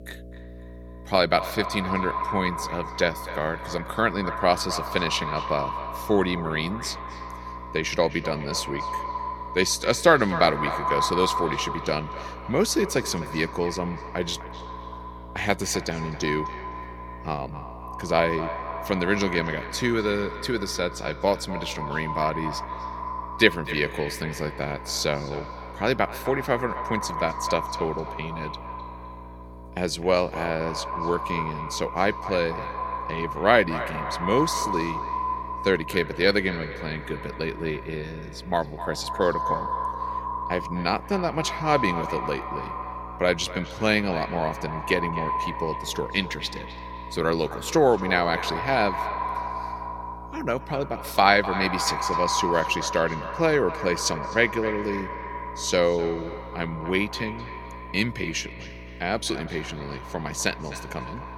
probably about 1500 points of death guard cuz i'm currently in the process of finishing up uh 40 marines they should all be done this week they st- I started them about a week ago so those 40 should be done mostly it's like some vehicles i'm i just i have to sit down and do um cuz i from the original game i got two of the two of the sets i bought some additional marine bodies different vehicles things like that so Probably about 4,500 points of that stuff total painted, as well as working. And so I play a variety of games, mostly 30K, but the other game I've been playing a good bit lately is Marvel Crisis Protocol. I've not done that much hobbying with it lately, but I've just been playing a lot more often and getting more people at the store interested. So at our local store, we now actually have, I don't know, probably about five or maybe six of us who are actually starting to play or play somewhat regularly. So I'm waiting impatiently, absolutely impatiently for my sentinels to come in